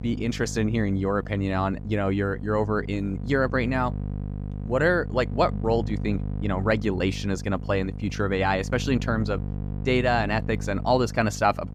be interested in hearing your opinion on you know you're you're over in europe right now what are like what role do you think you know regulation is going to play in the future of ai especially in terms of data and ethics and all this kind of stuff of